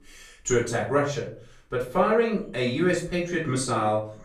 to attack Russia. But firing a US Patriot missile